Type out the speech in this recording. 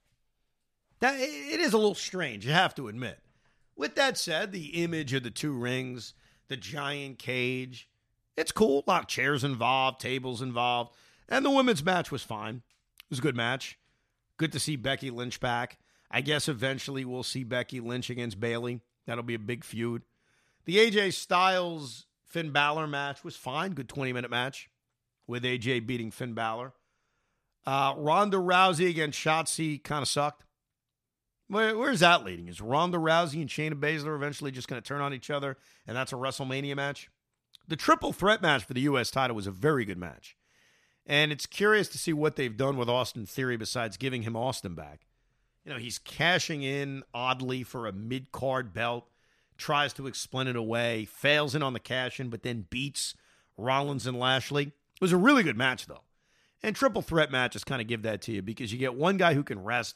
That it is a little strange, you have to admit. With that said, the image of the two rings, the giant cage, it's cool. A lot of chairs involved, tables involved. And the women's match was fine. It was a good match. Good to see Becky Lynch back. I guess eventually we'll see Becky Lynch against Bailey. That'll be a big feud. The AJ Styles Finn Balor match was fine, good twenty minute match with AJ beating Finn Balor. Uh, Ronda Rousey against Shotzi kind of sucked. Where, where's that leading? Is Ronda Rousey and Shayna Baszler eventually just going to turn on each other, and that's a WrestleMania match? The triple threat match for the U.S. title was a very good match, and it's curious to see what they've done with Austin Theory besides giving him Austin back you know he's cashing in oddly for a mid card belt tries to explain it away fails in on the cash in but then beats rollins and lashley it was a really good match though and triple threat matches kind of give that to you because you get one guy who can